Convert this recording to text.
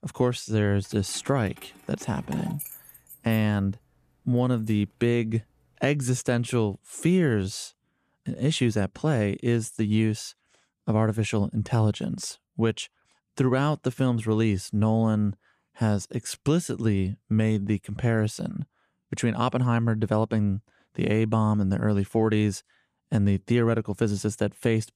of course there's this strike that's happening. And one of the big existential fears and issues at play is the use of artificial intelligence, which throughout the film's release, Nolan has explicitly made the comparison between Oppenheimer developing the A bomb in the early 40s and the theoretical physicists that faced